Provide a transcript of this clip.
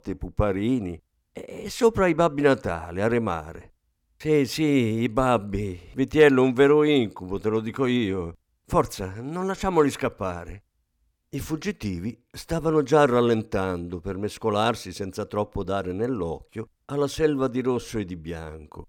puparini, e sopra i babbi natale, a remare. Sì, sì, i babbi, vitello un vero incubo, te lo dico io. Forza, non lasciamoli scappare. I fuggitivi stavano già rallentando per mescolarsi senza troppo dare nell'occhio, alla selva di rosso e di bianco.